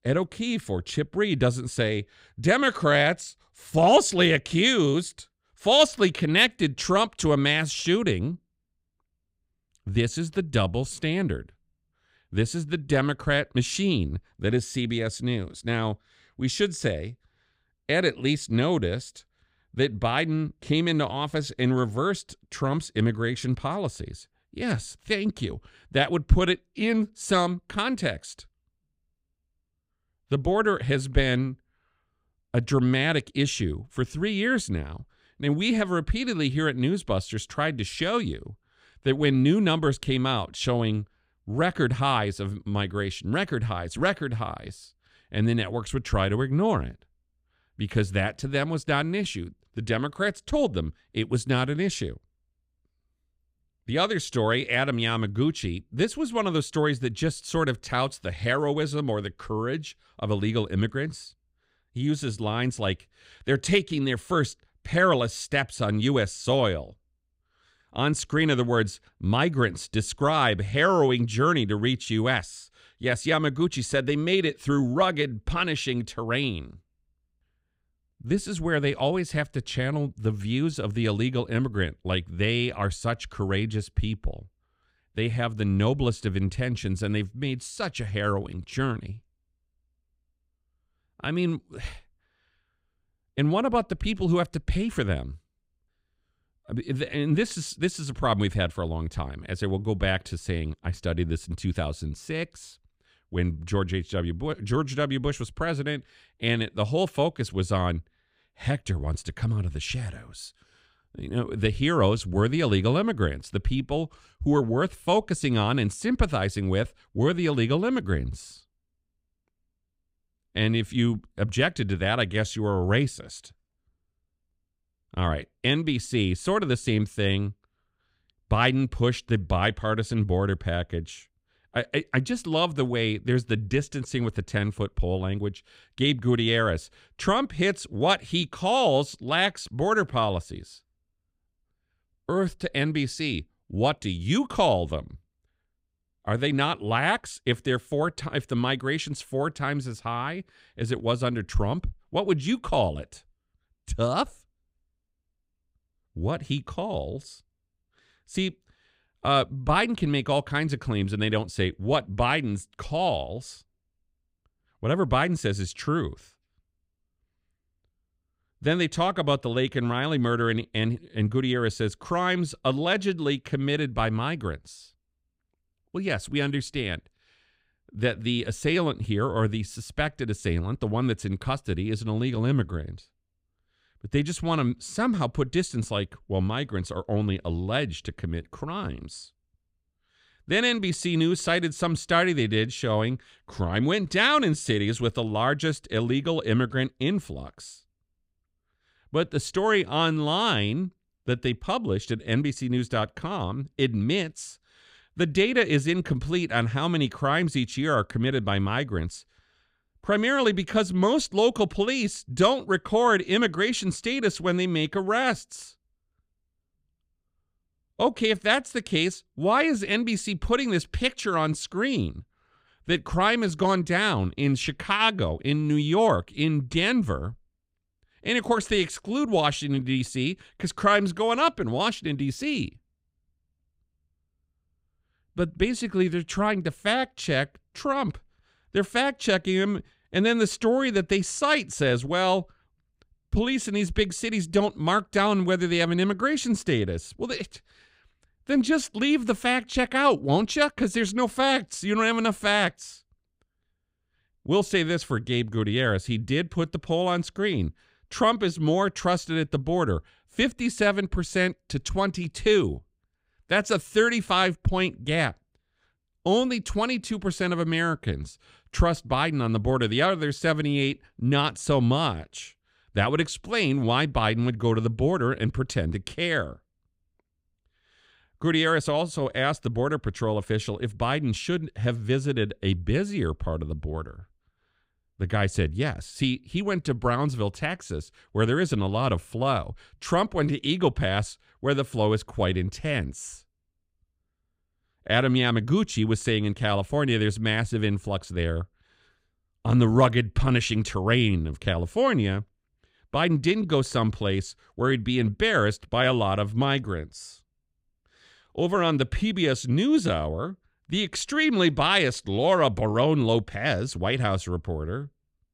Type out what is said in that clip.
Ed O'Keefe or Chip Reed doesn't say Democrats falsely accused, falsely connected Trump to a mass shooting. This is the double standard. This is the Democrat machine that is CBS News. Now, we should say, Ed at least noticed that Biden came into office and reversed Trump's immigration policies. Yes, thank you. That would put it in some context. The border has been a dramatic issue for three years now. And we have repeatedly here at Newsbusters tried to show you. That when new numbers came out showing record highs of migration, record highs, record highs, and the networks would try to ignore it because that to them was not an issue. The Democrats told them it was not an issue. The other story, Adam Yamaguchi, this was one of those stories that just sort of touts the heroism or the courage of illegal immigrants. He uses lines like, They're taking their first perilous steps on U.S. soil on screen are the words migrants describe harrowing journey to reach us yes yamaguchi said they made it through rugged punishing terrain this is where they always have to channel the views of the illegal immigrant like they are such courageous people they have the noblest of intentions and they've made such a harrowing journey i mean and what about the people who have to pay for them and this is this is a problem we've had for a long time. As I will go back to saying, I studied this in two thousand six, when George H. W. Bush, George W. Bush was president, and it, the whole focus was on Hector wants to come out of the shadows. You know, the heroes were the illegal immigrants, the people who were worth focusing on and sympathizing with were the illegal immigrants. And if you objected to that, I guess you were a racist. All right, NBC, sort of the same thing. Biden pushed the bipartisan border package. I I, I just love the way there's the distancing with the ten foot pole language. Gabe Gutierrez, Trump hits what he calls lax border policies. Earth to NBC, what do you call them? Are they not lax? If they're four, t- if the migration's four times as high as it was under Trump, what would you call it? Tough. What he calls see, uh, Biden can make all kinds of claims and they don't say what Biden's calls, whatever Biden says is truth. Then they talk about the Lake and Riley murder and, and, and Gutierrez says crimes allegedly committed by migrants. Well, yes, we understand that the assailant here or the suspected assailant, the one that's in custody is an illegal immigrant. They just want to somehow put distance, like, well, migrants are only alleged to commit crimes. Then NBC News cited some study they did showing crime went down in cities with the largest illegal immigrant influx. But the story online that they published at NBCNews.com admits the data is incomplete on how many crimes each year are committed by migrants. Primarily because most local police don't record immigration status when they make arrests. Okay, if that's the case, why is NBC putting this picture on screen that crime has gone down in Chicago, in New York, in Denver? And of course, they exclude Washington, D.C., because crime's going up in Washington, D.C. But basically, they're trying to fact check Trump, they're fact checking him and then the story that they cite says well police in these big cities don't mark down whether they have an immigration status well they, then just leave the fact check out won't you because there's no facts you don't have enough facts we'll say this for gabe gutierrez he did put the poll on screen trump is more trusted at the border 57% to 22 that's a 35 point gap only 22% of Americans trust Biden on the border, the other 78 not so much. That would explain why Biden would go to the border and pretend to care. Gutierrez also asked the border patrol official if Biden shouldn't have visited a busier part of the border. The guy said, "Yes, See, he, he went to Brownsville, Texas, where there isn't a lot of flow. Trump went to Eagle Pass where the flow is quite intense." Adam Yamaguchi was saying in California there's massive influx there on the rugged, punishing terrain of California. Biden didn't go someplace where he'd be embarrassed by a lot of migrants. Over on the PBS NewsHour, the extremely biased Laura Barone Lopez, White House reporter,